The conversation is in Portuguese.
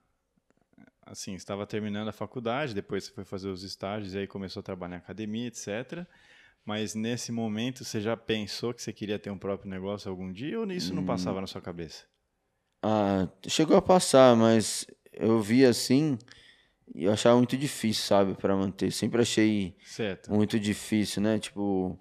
Assim, estava terminando a faculdade, depois você foi fazer os estágios aí começou a trabalhar na academia, etc. Mas nesse momento você já pensou que você queria ter um próprio negócio algum dia ou isso hum. não passava na sua cabeça? Ah, chegou a passar, mas eu vi assim. Eu achava muito difícil, sabe? para manter. Eu sempre achei certo. muito difícil, né? Tipo,